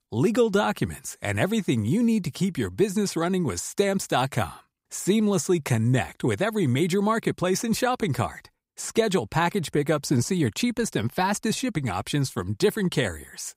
legal documents, and everything you need to keep your business running with Stamps.com. Seamlessly connect with every major marketplace and shopping cart. Schedule package pickups and see your cheapest and fastest shipping options from different carriers.